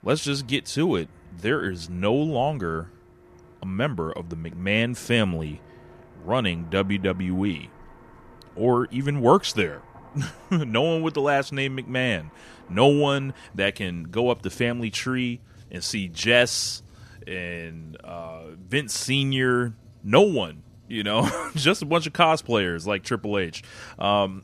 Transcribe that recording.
let's just get to it. There is no longer a member of the McMahon family running WWE or even works there. no one with the last name McMahon. no one that can go up the family tree and see Jess and uh Vince senior. No one you know just a bunch of cosplayers like triple h um